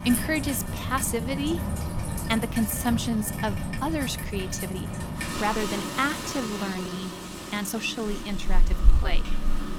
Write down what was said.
encourages passivity. And the consumptions of others' creativity rather than active learning and socially interactive play.